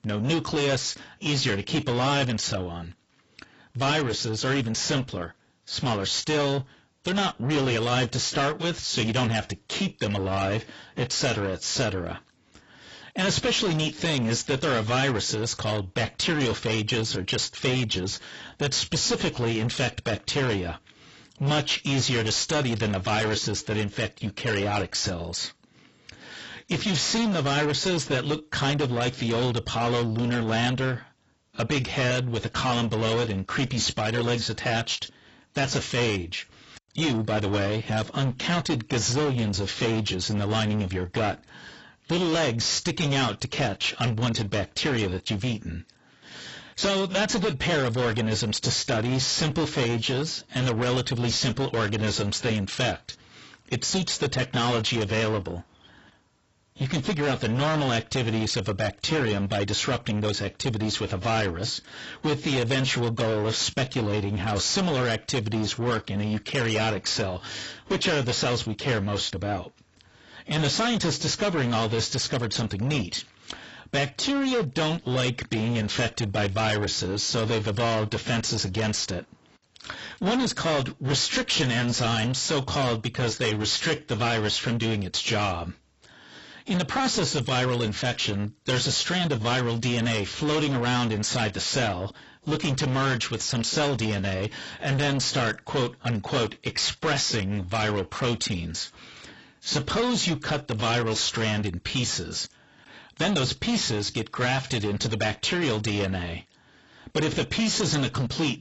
no nucleus, easier to keep alive, and so on. Viruses are even simpler, smaller still, they're not really alive to start with, so you don't have to keep them alive, etc., etc. An especially neat thing is that there are viruses called bacteriophages, or just phages, that specifically infect bacteria. Much easier to study than the viruses that infect eukaryotic cells. If you've seen the viruses that look kind of like the old Apollo lunar lander a big head with a column below it and creepy spider legs attached, that's a phage. You, by the way, have uncounted gazillions of phages in the lining of your gut little legs sticking out to catch unwanted bacteria that you've eaten. So, that's a good pair of organisms to study simple phages and the relatively simple organisms they infect. It suits the technology available. You can figure out the normal activities of a bacterium by disrupting those activities with a virus, with the eventual goal of speculating how similar activities work in a eukaryotic cell, which are the cells we care most about. And the scientists discovering all this discovered something neat. Bacteria don't like being infected by viruses, so they've evolved defenses against it. One is called restriction enzymes, so called because they restrict the virus from doing its job. In the process of viral infection, there's a strand of viral DNA floating around inside the cell, looking to merge with some cell DNA, and then start, quote unquote, expressing viral proteins. Suppose you cut the viral strand in pieces. Then those pieces get grafted into the bacterial DNA. But if the piece isn't a